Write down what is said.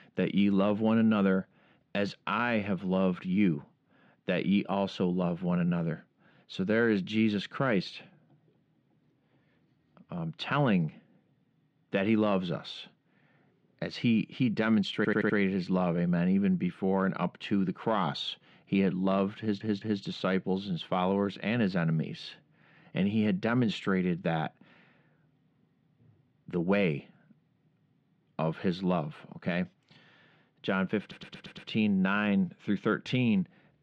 that ye love one another as I have loved you, that ye also love one another. So there is Jesus Christ um, telling that he loves us, as he, he demonstrated his love, amen, even before and up to the cross. He had loved his disciples, and his followers, and his enemies, and he had demonstrated that the way of his love okay john 15:9 through 13